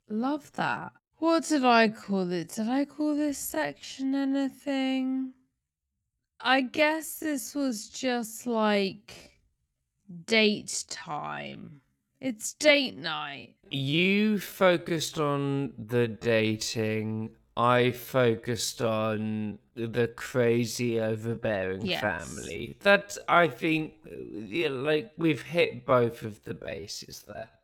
love that what did i call it did i call this section anything i guess this was just like date time it's date night. You focused on the dating. I focused on the crazy, overbearing yes. family. That's. I think, you know, like, we've hit both of the bases there.